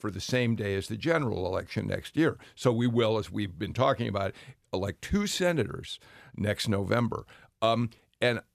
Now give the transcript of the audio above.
the same day as the general election next year so we will as we've been talking about elect two senators next november um, and,